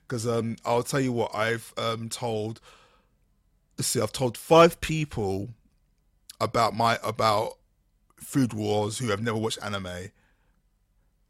um, I'll tell you what I've um told. Let's see, I've told five people about my about food wars who have never watched anime,